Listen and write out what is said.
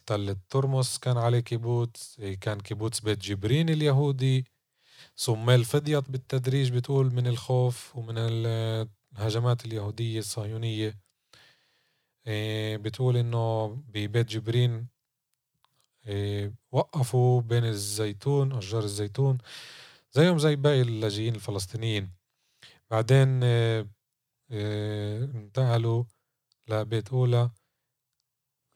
تل الترمس كان عليه كيبوتس كان كيبوتس بيت جبرين اليهودي ثم فضيت بالتدريج بتقول من الخوف ومن الهجمات اليهودية الصهيونية بتقول انه ببيت جبرين وقفوا بين الزيتون اشجار الزيتون زيهم زي, زي باقي اللاجئين الفلسطينيين بعدين انتقلوا لبيت أولى